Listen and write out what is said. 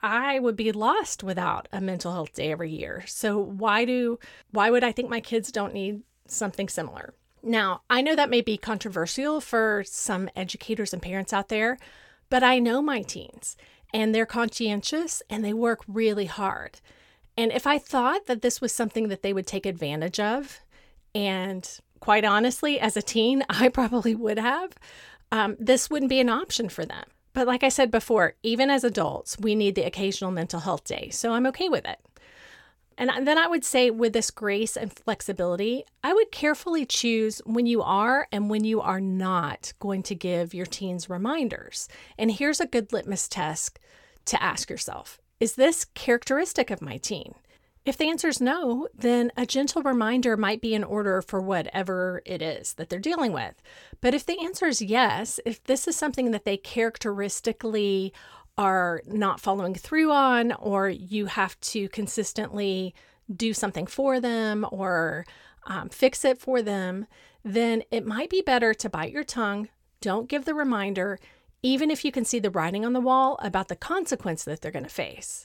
I would be lost without a mental health day every year. So why do why would I think my kids don't need something similar? Now, I know that may be controversial for some educators and parents out there, but I know my teens and they're conscientious and they work really hard. And if I thought that this was something that they would take advantage of, and quite honestly, as a teen, I probably would have, um, this wouldn't be an option for them. But like I said before, even as adults, we need the occasional mental health day. So I'm okay with it. And then I would say, with this grace and flexibility, I would carefully choose when you are and when you are not going to give your teens reminders. And here's a good litmus test to ask yourself. Is this characteristic of my teen? If the answer is no, then a gentle reminder might be in order for whatever it is that they're dealing with. But if the answer is yes, if this is something that they characteristically are not following through on, or you have to consistently do something for them or um, fix it for them, then it might be better to bite your tongue, don't give the reminder. Even if you can see the writing on the wall about the consequence that they're gonna face,